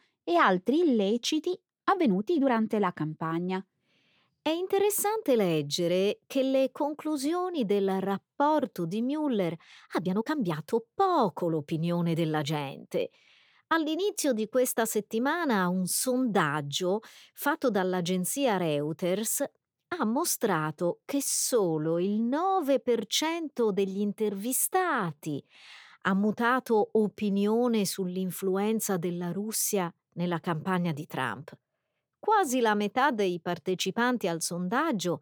e altri illeciti. Avvenuti durante la campagna. È interessante leggere che le conclusioni del rapporto di Mueller abbiano cambiato poco l'opinione della gente. All'inizio di questa settimana, un sondaggio fatto dall'agenzia Reuters ha mostrato che solo il 9% degli intervistati ha mutato opinione sull'influenza della Russia nella campagna di Trump. Quasi la metà dei partecipanti al sondaggio